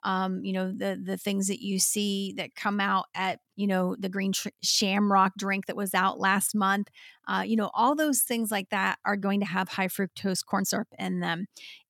um, you know, the the things that you see that come out at you know the green sh- shamrock drink that was out last month, uh, you know, all those things like that are going to have high fructose corn syrup in them,